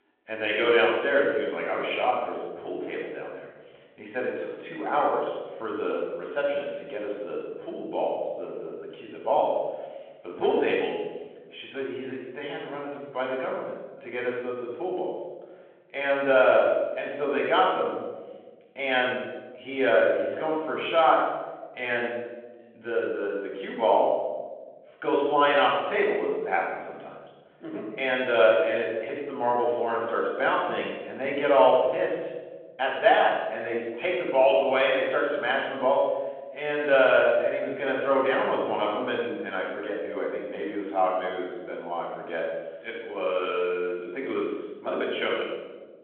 and they yeah. go downstairs, and he was like, "I was shocked." There was a pool table down there, and he said it took two hours for the receptionist to get us the the pool balls, the the the, the balls for the pool table. She said he said they had to run it through by the government to get us the, the pool balls, and uh, and so they got them, and he uh, he's going for a shot, and the the, the cue ball goes flying off the table as it happens sometimes. Mm-hmm. And uh and it hits the marble floor and it starts bouncing and they get all pissed at that and they take the balls away and they start smashing the balls. And uh and he was going to throw down with one of them and and I forget who. I think maybe it was Hawk, maybe it was Benoit, I forget. It was I think it was might have been Chono.